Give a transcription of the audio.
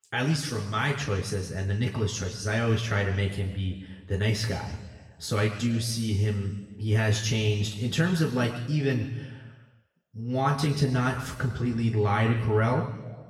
At least for my choices and the Nicholas choices, I always try to make him be the nice guy. So I do see him he has changed in terms of like even wanting to not f- completely lie to Corel,